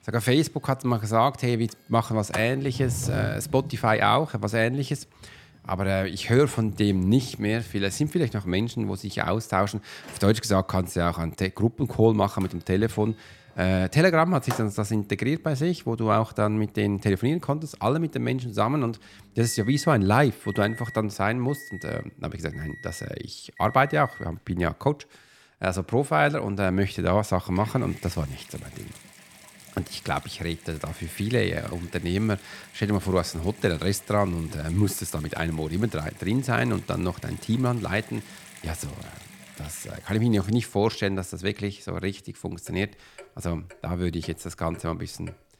Sogar Facebook hat mal gesagt, hey, wir machen was Ähnliches. Äh, Spotify auch, was Ähnliches. Aber äh, ich höre von dem nicht mehr viel. Es sind vielleicht noch Menschen, wo sich austauschen. Auf Deutsch gesagt, kannst du ja auch einen Te- Gruppencall machen mit dem Telefon. Äh, Telegram hat sich dann das integriert bei sich, wo du auch dann mit denen telefonieren konntest, alle mit den Menschen zusammen. Und das ist ja wie so ein Live, wo du einfach dann sein musst. Und äh, da habe ich gesagt, nein, dass äh, ich arbeite ja auch, Wir haben, bin ja Coach, also Profiler und äh, möchte da auch Sachen machen. Und das war nichts, so mein Ding. Und ich glaube, ich rede da für viele ja, Unternehmer. Stell dir mal vor, du hast ein Hotel, ein Restaurant und äh, musstest da mit einem oder immer drin sein und dann noch dein Team leiten Ja, so das kann ich mir noch nicht vorstellen, dass das wirklich so richtig funktioniert. Also da würde ich jetzt das Ganze mal ein bisschen